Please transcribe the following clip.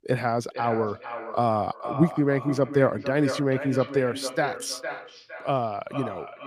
It has our uh weekly rankings up there, our dynasty rankings up there, stats, uh, you know